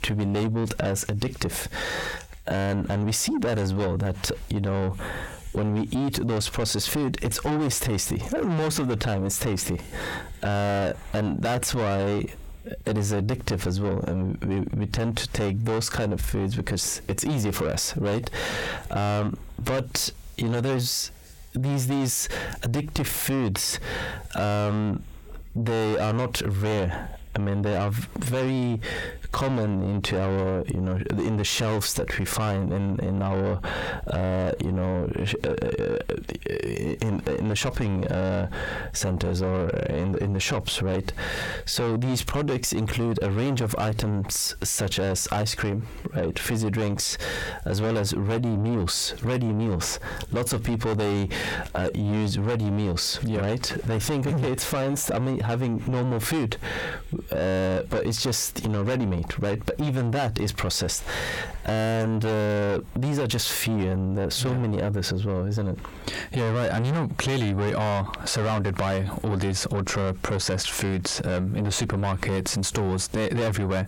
to be labeled as addictive and and we see that as well that you know when we eat those processed food it's always tasty most of the time it's tasty uh and that's why it is addictive as well and we we tend to take those kind of foods because it's easy for us right um but you know there is these these addictive foods um they are not rare i mean they are very common into our you know in the shelves that we find in in our uh you know in in the shopping uh centers or in in the shops right so these products include a range of items such as ice cream right fizzy drinks as well as ready meals ready meals lots of people they uh, use ready meals, yep. right? They think, okay, it's fine. i mean having normal food, uh, but it's just you know ready-made, right? But even that is processed, and uh, these are just few, and there's so yeah. many others as well, isn't it? Yeah, right. And you know clearly we are surrounded by all these ultra-processed foods um, in the supermarkets and stores. They're, they're everywhere.